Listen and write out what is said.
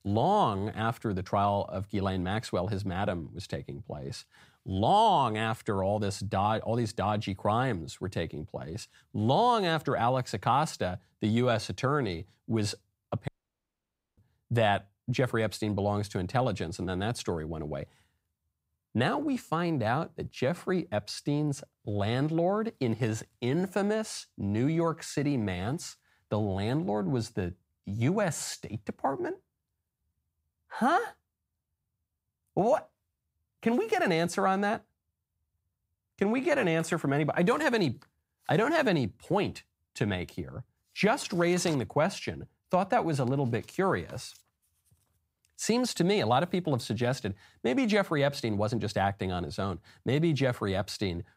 long after the trial of Ghislaine Maxwell, his madam, was taking place? Long after all this do, all these dodgy crimes were taking place, long after Alex Acosta, the U.S. attorney, was apparently that Jeffrey Epstein belongs to intelligence, and then that story went away. Now we find out that Jeffrey Epstein's landlord in his infamous New York City manse—the landlord was the U.S. State Department. Huh? What? Can we get an answer on that? Can we get an answer from anybody? I don't have any I don't have any point to make here, just raising the question. Thought that was a little bit curious. Seems to me a lot of people have suggested maybe Jeffrey Epstein wasn't just acting on his own. Maybe Jeffrey Epstein